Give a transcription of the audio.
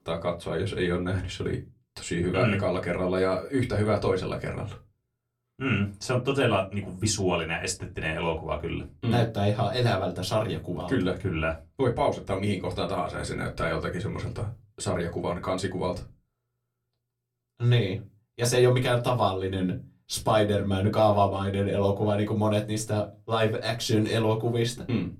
katsoa, jos ei ole nähnyt. Se oli tosi hyvä hmm. kerralla ja yhtä hyvää toisella kerralla. Mm. Se on todella niin visuaalinen ja estettinen elokuva, kyllä. Mm. Näyttää ihan elävältä sarjakuvalta. Kyllä, kyllä. Voi pausettaa mihin kohtaan tahansa, se näyttää joltakin semmoiselta sarjakuvan kansikuvalta. Niin, ja se ei ole mikään tavallinen Spider-Man-kaavamainen elokuva, niin kuin monet niistä live-action-elokuvista.